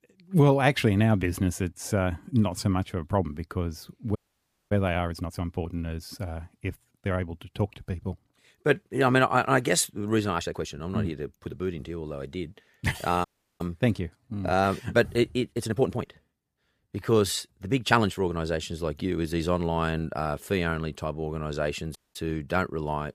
well actually in our business it's uh, not so much of a problem because where they are is not so important as uh, if they're able to talk to people but you know, i mean I, I guess the reason i asked you that question i'm mm-hmm. not here to put the boot into you although i did um, thank you mm-hmm. um, but it, it, it's an important point because the big challenge for organisations like you is these online uh, fee only type organisations who don't rely